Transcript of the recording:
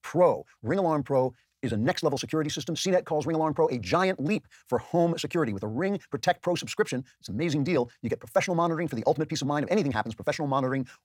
Pro. Ring Alarm Pro is a next level security system. CNET calls Ring Alarm Pro a giant leap. For home security with a Ring Protect Pro subscription. It's an amazing deal. You get professional monitoring for the ultimate peace of mind. If anything happens, professional monitoring